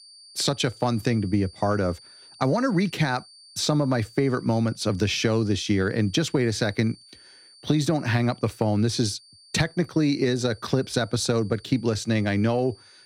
such a fun thing to be a part of. I want to recap some of my favorite moments of the show this year. And just wait a second, please don't hang up the phone. This is technically is a clips episode, but keep listening. I know.